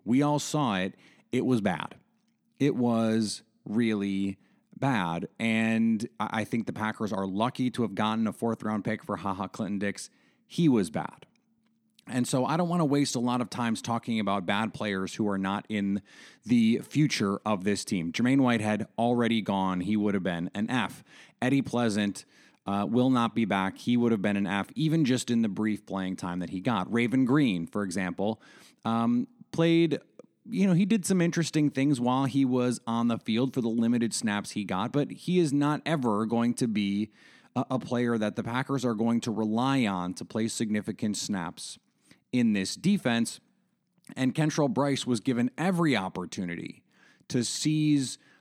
we all saw it. It was bad. It was really bad. And I think the Packers are lucky to have gotten a fourth round pick for Haha Clinton Dix. He was bad. And so I don't want to waste a lot of time talking about bad players who are not in the future of this team. Jermaine Whitehead already gone; he would have been an F. Eddie Pleasant uh, will not be back; he would have been an F, even just in the brief playing time that he got. Raven Green, for example, um, played—you know—he did some interesting things while he was on the field for the limited snaps he got. But he is not ever going to be a, a player that the Packers are going to rely on to play significant snaps in this defense, and Kentrell Bryce was given every opportunity to seize